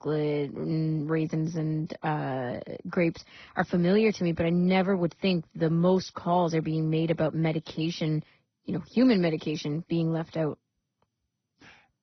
and raisins, and uh, grapes, are familiar to me, but I never would think the most calls are being made about medication you know human medication being left